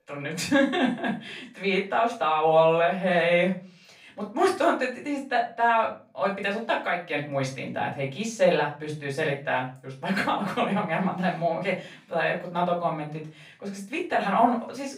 nyt twiittaustauolle, hei. Mutta musta on että tämä... pitäisi ottaa kaikkien nyt muistiin tämä, että hei kisseillä pystyy selittämään just vaikka alkoholiongelma tai muukin, tai jokut NATO-kommentit, koska Twitterhän on siis